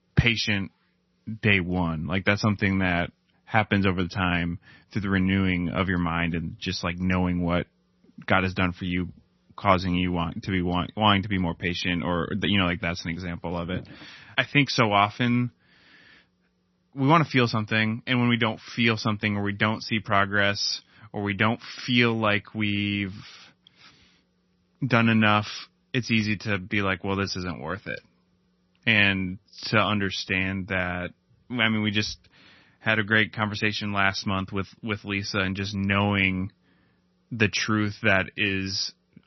patient day one. Like that's something that happens over the time through the renewing of your mind and just like knowing what God has done for you, causing you want to be want, wanting to be more patient, or that you know, like that's an example of it. I think so often we want to feel something and when we don't feel something or we don't see progress or we don't feel like we've done enough it's easy to be like well this isn't worth it and to understand that I mean we just had a great conversation last month with with Lisa and just knowing the truth that is